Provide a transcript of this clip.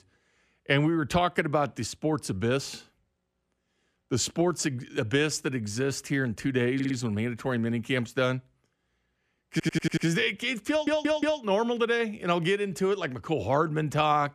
and we were talking about the sports abyss the sports abyss that exists here in two days when mandatory minicamps done because they it, it felt normal today and I'll get into it like McCole Hardman